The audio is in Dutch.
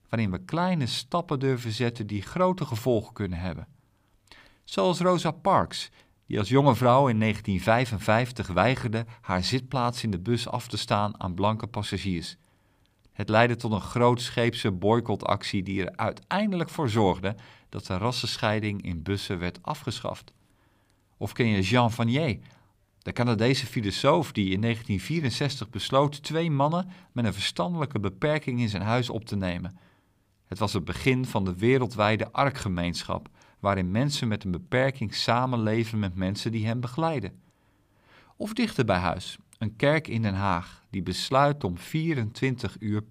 waarin we kleine stappen durven zetten die grote gevolgen kunnen hebben? Zoals Rosa Parks. Die als jonge vrouw in 1955 weigerde haar zitplaats in de bus af te staan aan blanke passagiers. Het leidde tot een grootscheepse boycottactie, die er uiteindelijk voor zorgde dat de rassenscheiding in bussen werd afgeschaft. Of ken je Jean Vanier, de Canadese filosoof, die in 1964 besloot twee mannen met een verstandelijke beperking in zijn huis op te nemen. Het was het begin van de wereldwijde arkgemeenschap waarin mensen met een beperking samenleven met mensen die hen begeleiden, of dichter bij huis, een kerk in Den Haag die besluit om 24 uur